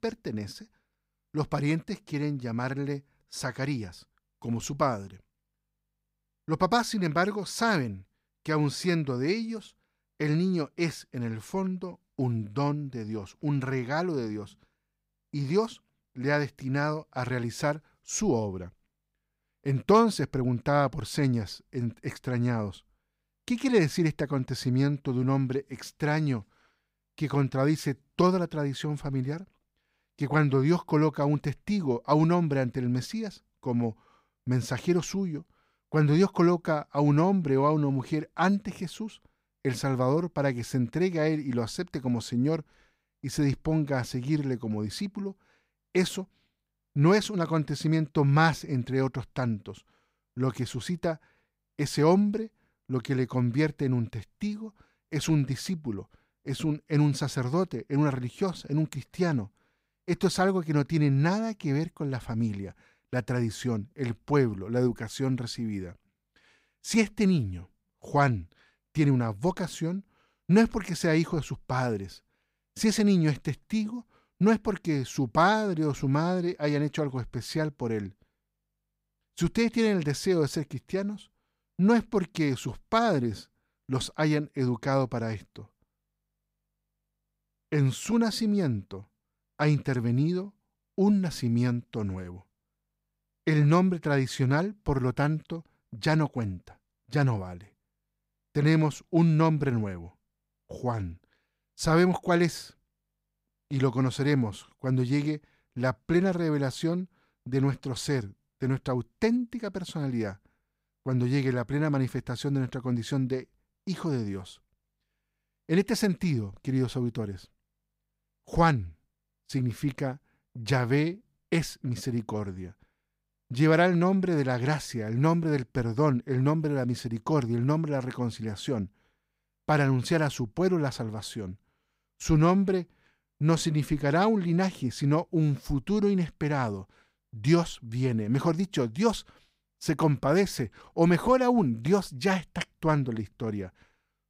pertenece, los parientes quieren llamarle Zacarías, como su padre. Los papás, sin embargo, saben que aun siendo de ellos, el niño es en el fondo un don de Dios, un regalo de Dios, y Dios le ha destinado a realizar su obra. Entonces preguntaba por señas extrañados. ¿Qué quiere decir este acontecimiento de un hombre extraño que contradice toda la tradición familiar? Que cuando Dios coloca a un testigo, a un hombre ante el Mesías como mensajero suyo, cuando Dios coloca a un hombre o a una mujer ante Jesús, el Salvador, para que se entregue a él y lo acepte como Señor y se disponga a seguirle como discípulo, eso no es un acontecimiento más entre otros tantos, lo que suscita ese hombre lo que le convierte en un testigo es un discípulo, es un en un sacerdote, en una religiosa, en un cristiano. Esto es algo que no tiene nada que ver con la familia, la tradición, el pueblo, la educación recibida. Si este niño, Juan, tiene una vocación, no es porque sea hijo de sus padres. Si ese niño es testigo, no es porque su padre o su madre hayan hecho algo especial por él. Si ustedes tienen el deseo de ser cristianos, no es porque sus padres los hayan educado para esto. En su nacimiento ha intervenido un nacimiento nuevo. El nombre tradicional, por lo tanto, ya no cuenta, ya no vale. Tenemos un nombre nuevo, Juan. Sabemos cuál es y lo conoceremos cuando llegue la plena revelación de nuestro ser, de nuestra auténtica personalidad cuando llegue la plena manifestación de nuestra condición de Hijo de Dios. En este sentido, queridos auditores, Juan significa Yahvé es misericordia. Llevará el nombre de la gracia, el nombre del perdón, el nombre de la misericordia, el nombre de la reconciliación, para anunciar a su pueblo la salvación. Su nombre no significará un linaje, sino un futuro inesperado. Dios viene, mejor dicho, Dios. Se compadece, o mejor aún, Dios ya está actuando en la historia.